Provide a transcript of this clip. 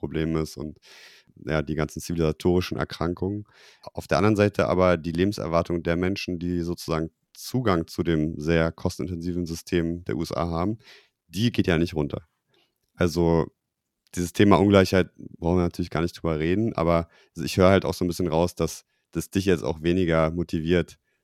ist, und ja, die ganzen zivilisatorischen Erkrankungen. Auf der anderen Seite aber die Lebenserwartung der Menschen, die sozusagen Zugang zu dem sehr kostenintensiven System der USA haben, die geht ja nicht runter. Also dieses Thema Ungleichheit brauchen wir natürlich gar nicht drüber reden, aber ich höre halt auch so ein bisschen raus, dass das dich jetzt auch weniger motiviert,